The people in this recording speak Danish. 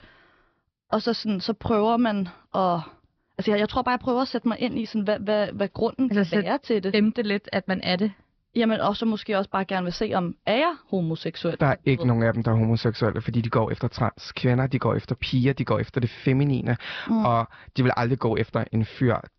Og så, sådan, så prøver man at... Altså jeg tror bare, jeg prøver at sætte mig ind i, sådan, hvad, hvad, hvad grunden altså, er til det. Altså lidt, at man er det. Jamen også måske også bare gerne vil se, om er jeg er homoseksuel. Der er ikke hvad? nogen af dem, der er homoseksuelle, fordi de går efter trans de går efter piger, de går efter det feminine. Mm. Og de vil aldrig gå efter en fyr,